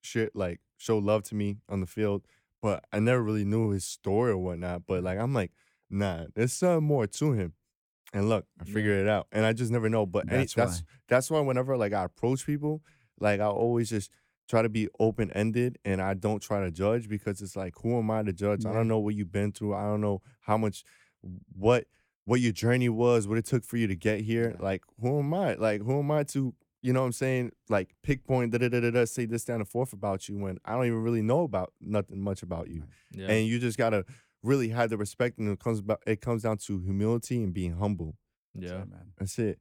shit like show love to me on the field. But I never really knew his story or whatnot. But like I'm like, nah, there's some more to him. And look, I figured yeah. it out. And I just never know. But that's any, that's, why. that's why whenever like I approach people, like I always just try to be open-ended and I don't try to judge because it's like who am I to judge? Right. I don't know what you've been through. I don't know how much what what your journey was, what it took for you to get here. Yeah. Like who am I? Like who am I to you know what I'm saying? Like pick point, da da da da Say this down the fourth about you when I don't even really know about nothing much about you, right. yeah. and you just gotta really have the respect. And it comes, about it comes down to humility and being humble. That's yeah, it, man. that's it.